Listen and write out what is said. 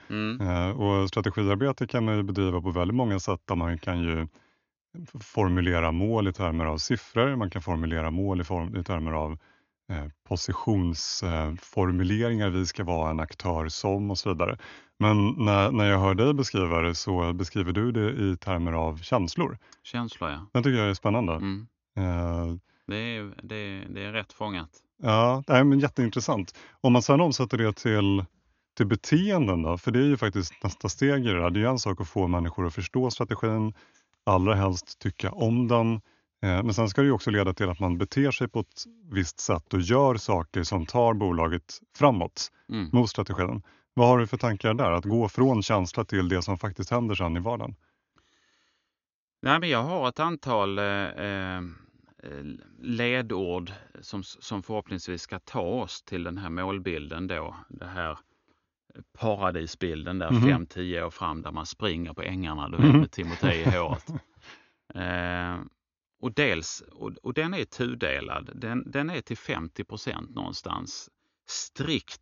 Mm. Eh, och Strategiarbete kan man ju bedriva på väldigt många sätt. Man kan ju formulera mål i termer av siffror, man kan formulera mål i, form- i termer av positionsformuleringar eh, vi ska vara en aktör som och så vidare. Men när, när jag hör dig beskriva det, så beskriver du det i termer av känslor. Känslor, ja. Det tycker jag är spännande. Mm. Eh. Det, är, det, det är rätt fångat. Ja. Nej, men jätteintressant. Om man sen omsätter det till, till beteenden, då, för det är ju faktiskt nästa steg i det här. Det är en sak att få människor att förstå strategin, allra helst tycka om den. Men sen ska det ju också leda till att man beter sig på ett visst sätt och gör saker som tar bolaget framåt mm. mot strategin. Vad har du för tankar där? Att gå från känsla till det som faktiskt händer sen i vardagen? Nej, men jag har ett antal eh, ledord som, som förhoppningsvis ska ta oss till den här målbilden. Den här paradisbilden, där mm-hmm. fem, 10 år fram, där man springer på ängarna, då är med Timotej i håret. Och, dels, och den är tudelad. Den, den är till 50 procent någonstans